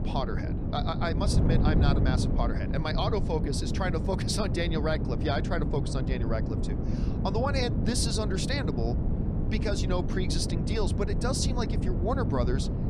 Potterhead. I, I must admit, I'm not a massive Potterhead. And my autofocus is trying to focus on Daniel Radcliffe. Yeah, I try to focus on Daniel Radcliffe too. On the one hand, this is understandable because, you know, pre existing deals. But it does seem like if you're Warner Brothers,